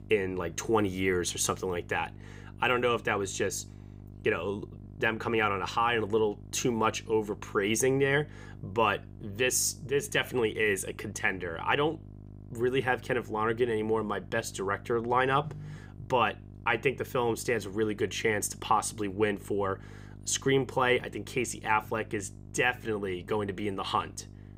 in like twenty years or something like that. I don't know if that was just. You know them coming out on a high and a little too much overpraising there, but this this definitely is a contender. I don't really have Kenneth Lonergan anymore in my best director lineup, but I think the film stands a really good chance to possibly win for screenplay. I think Casey Affleck is definitely going to be in the hunt